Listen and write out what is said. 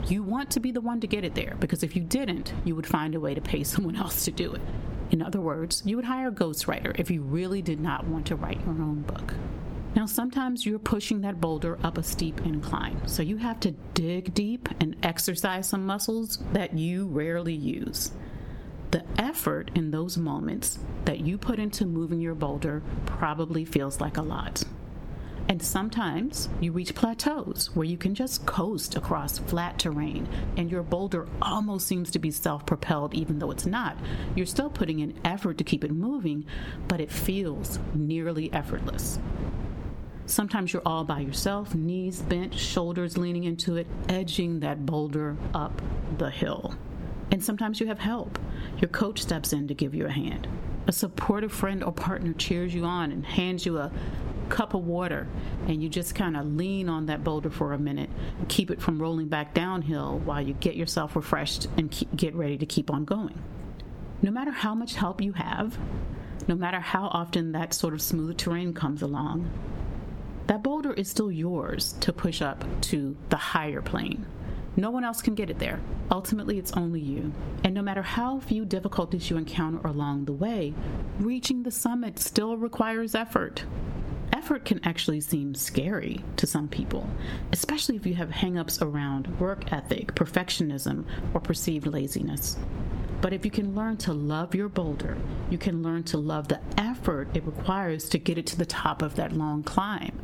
you want to be the one to get it there because if you didn't, you would find a way to pay someone else to do it. In other words, you would hire a ghostwriter if you really did not want to write your own book. Now, sometimes you're pushing that boulder up a steep incline. So you have to dig deep and exercise some muscles that you rarely use. The effort in those moments that you put into moving your boulder probably feels like a lot. And sometimes you reach plateaus where you can just coast across flat terrain and your boulder almost seems to be self-propelled. Even though it's not, you're still putting in effort to keep it moving, but it feels nearly effortless. Sometimes you're all by yourself, knees bent, shoulders leaning into it, edging that boulder up the hill. And sometimes you have help. Your coach steps in to give you a hand. A supportive friend or partner cheers you on and hands you a cup of water, and you just kind of lean on that boulder for a minute, keep it from rolling back downhill while you get yourself refreshed and keep, get ready to keep on going. No matter how much help you have, no matter how often that sort of smooth terrain comes along, that boulder is still yours to push up to the higher plane. No one else can get it there. Ultimately, it's only you. And no matter how few difficulties you encounter along the way, reaching the summit still requires effort. Effort can actually seem scary to some people, especially if you have hangups around work ethic, perfectionism, or perceived laziness. But if you can learn to love your boulder, you can learn to love the effort it requires to get it to the top of that long climb.